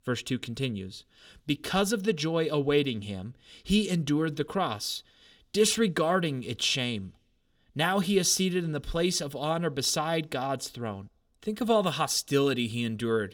Verse 2 continues, because of the joy awaiting him, he endured the cross, disregarding its shame. Now he is seated in the place of honor beside God's throne. Think of all the hostility he endured